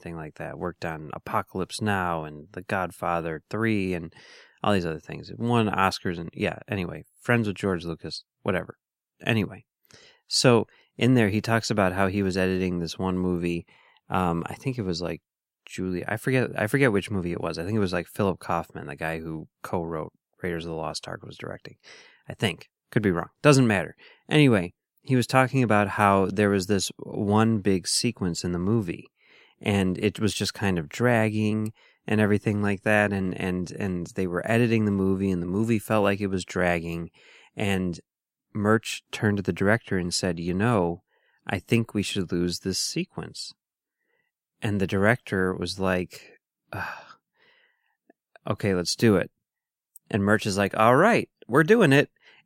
like that. Worked on Apocalypse Now and The Godfather Three and. All these other things. One Oscars and yeah. Anyway, friends with George Lucas, whatever. Anyway, so in there he talks about how he was editing this one movie. Um, I think it was like Julie. I forget. I forget which movie it was. I think it was like Philip Kaufman, the guy who co-wrote Raiders of the Lost Ark, was directing. I think could be wrong. Doesn't matter. Anyway, he was talking about how there was this one big sequence in the movie, and it was just kind of dragging. And everything like that, and and and they were editing the movie, and the movie felt like it was dragging. And Merch turned to the director and said, "You know, I think we should lose this sequence." And the director was like, Ugh. "Okay, let's do it." And Merch is like, "All right, we're doing it."